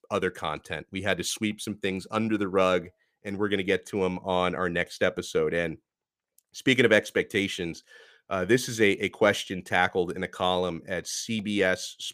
other content. We had to sweep some things under the rug, and we're going to get to them on our next episode. And speaking of expectations, uh, this is a, a question tackled in a column at